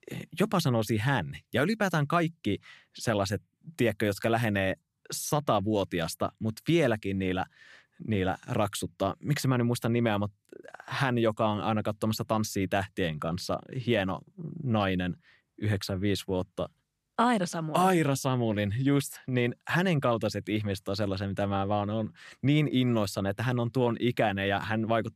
jopa sanoisi hän ja ylipäätään kaikki sellaiset tiekkö, jotka lähenee vuotiasta, mutta vieläkin niillä niillä raksuttaa. Miksi mä en muista nimeä, mutta hän, joka on aina katsomassa tanssia tähtien kanssa, hieno nainen, 95 vuotta. Aira Samulin. Aira Samulin, just. Niin hänen kaltaiset ihmiset on sellaisen, mitä mä vaan on niin innoissani, että hän on tuon ikäinen ja hän